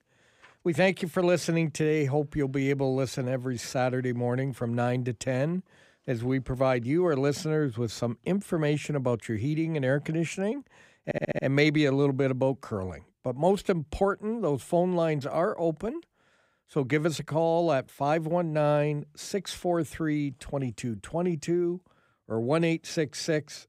we thank you for listening today hope you'll be able to listen every saturday morning from 9 to 10 as we provide you our listeners with some information about your heating and air conditioning and maybe a little bit about curling but most important those phone lines are open so, give us a call at 519 643 2222 or one eight six six